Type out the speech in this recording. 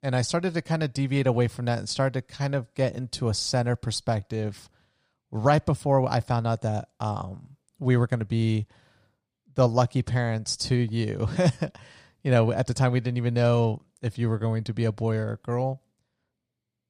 And I started to kind of deviate away from that and started to kind of get into a center perspective right before I found out that um, we were going to be the lucky parents to you. you know, at the time, we didn't even know if you were going to be a boy or a girl.